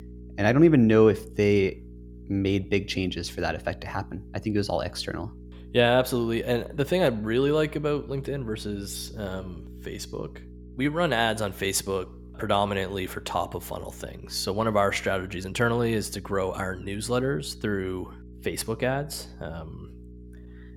and i don't even know if they made big changes for that effect to happen i think it was all external yeah absolutely and the thing i really like about linkedin versus um, facebook we run ads on Facebook predominantly for top of funnel things. So, one of our strategies internally is to grow our newsletters through Facebook ads. Um,